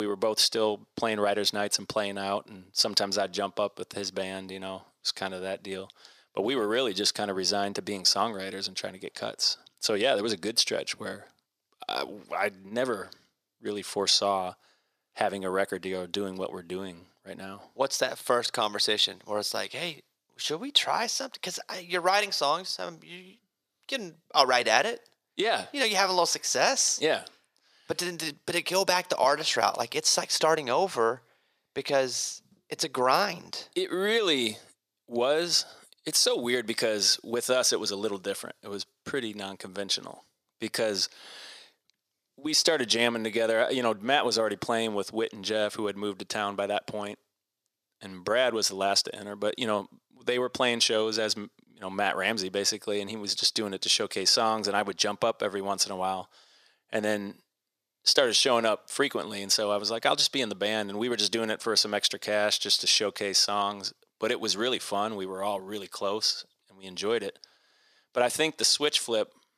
were both still playing writer's nights and playing out. And sometimes I'd jump up with his band, you know, it's kind of that deal. But we were really just kind of resigned to being songwriters and trying to get cuts. So, yeah, there was a good stretch where I, I never really foresaw having a record deal doing what we're doing right now. What's that first conversation where it's like, hey, should we try something? Because you're writing songs, I'm, you're getting all right at it. Yeah. You know, you have a little success. Yeah. But to, to, but to go back the artist route, like it's like starting over because it's a grind. It really was. It's so weird because with us, it was a little different. It was pretty non conventional because we started jamming together. You know, Matt was already playing with Wit and Jeff, who had moved to town by that point, And Brad was the last to enter. But, you know, they were playing shows as you know Matt Ramsey basically. And he was just doing it to showcase songs. And I would jump up every once in a while. And then started showing up frequently and so I was like I'll just be in the band and we were just doing it for some extra cash just to showcase songs but it was really fun we were all really close and we enjoyed it but I think the switch flip